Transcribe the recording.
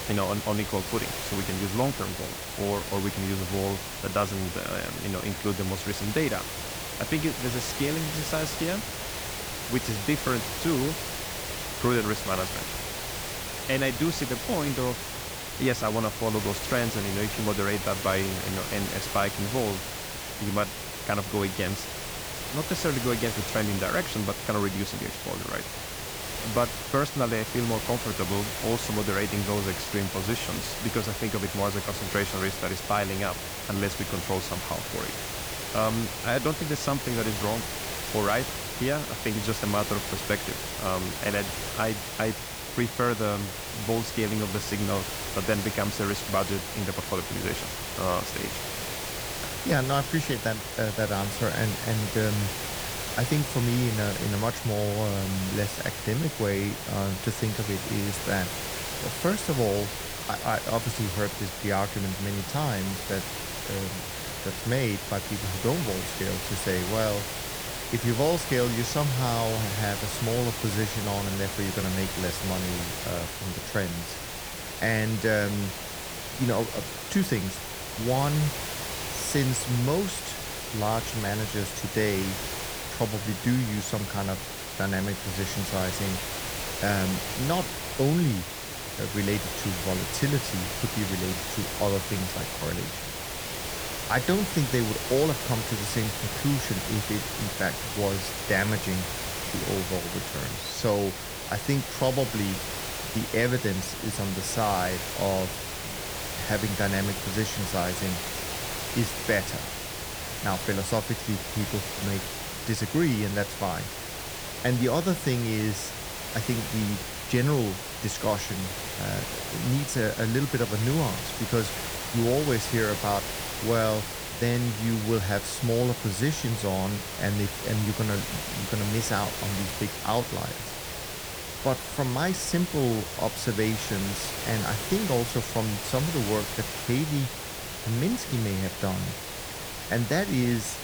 you know on, on equal footing so we can use long term vol or or we can use a vol that doesn't uh, you know include the most recent data I think there's a scaling exercise here which is different to prudent risk management and I do see the point of yes, I want to follow those trends, and you know, if you moderate that by you know, a spike in vol, you might kind of go against, not necessarily go against the trend in direction, but kind of reducing the exposure, right? But personally, I feel more comfortable also moderating those extreme positions, because I think of it more as a concentration risk that is piling up unless we control somehow for it. Um, I don't think there's something that is wrong or right here. I think it's just a matter of perspective. Um, and I, I, I prefer the vol scaling of the signal that then becomes a risk budget in the portfolio optimization uh, stage. Yeah, no, I appreciate that uh, that answer, and and um, I think for me, in a, in a much more um, less academic way uh, to think of it, is that well, first of all, I, I obviously heard this the argument many times that um, that's made by people who don't vol scale to say, well, if you vol scale, you somehow have a smaller position on, and therefore you're going to make less money uh, from the trends. And, um, you know, uh, two things. One, since most large managers today probably do use some kind of dynamic position sizing, um, not only uh, related to volatility, could be related to other things like correlation. I don't think they would all have come to the same conclusion if it, in fact, was damaging the overall returns. So I think probably. The evidence is on the side of having dynamic position sizing is better. Now philosophically people may disagree and that's fine. And the other thing is, I think the general discussion uh, needs a, a little bit of a nuance because you always hear about, well, then you will have smaller positions on and if, and you gonna you're gonna miss out on these big outliers. But from my simple observations, and I think also from some of the work that Katie Kaminsky may have done, and that is